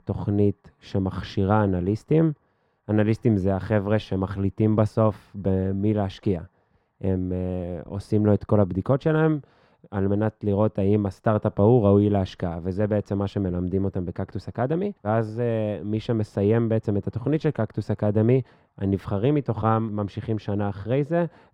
תוכנית שמכשירה אנליסטים. אנליסטים זה החבר'ה שמחליטים בסוף במי להשקיע. הם uh, עושים לו את כל הבדיקות שלהם. על מנת לראות האם הסטארט-אפ ההוא ראוי להשקעה, וזה בעצם מה שמלמדים אותם בקקטוס אקדמי. ואז מי שמסיים בעצם את התוכנית של קקטוס אקדמי, הנבחרים מתוכם ממשיכים שנה אחרי זה,